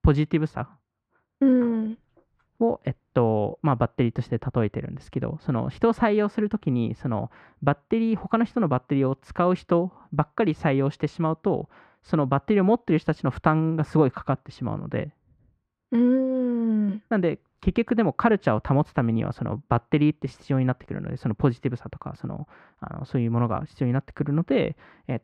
ポジティブさ、うんをえっとまあバッテリーとして例えてるんですけどその人を採用するときにそのバッテリー他の人のバッテリーを使う人ばっかり採用してしまうとそのバッテリーを持ってる人たちの負担がすごいかかってしまうのでなので結局でもカルチャーを保つためにはそのバッテリーって必要になってくるのでそのポジティブさとかそ,のあのそういうものが必要になってくるのでえ